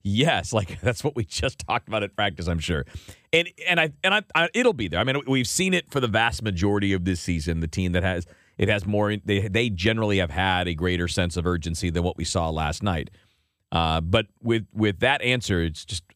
yes. Like that's what we just talked about at practice, I'm sure. And and I and I, I, it'll be there. I mean, we've seen it for the vast majority of this season. The team that has it has more. They they generally have had a greater sense of urgency than what we saw last night. Uh, but with with that answer, it's just